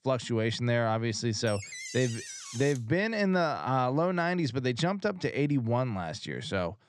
fluctuation there, obviously. So they've they've been in the uh, low 90s, but they jumped up to 81 last year. So,